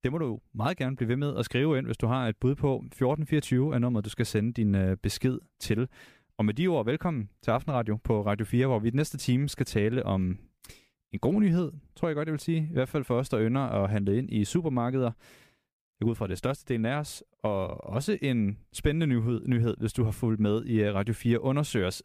Det må du meget gerne blive ved med at skrive ind, hvis du har et bud på 1424 er noget, du skal sende din besked til. Og med de ord, velkommen til Aftenradio på Radio 4, hvor vi i næste time skal tale om en god nyhed, tror jeg godt, det vil sige. I hvert fald for os, der ynder at handle ind i supermarkeder jeg går ud fra det største del af os, og også en spændende nyhed, nyhed, hvis du har fulgt med i Radio 4 Undersøgers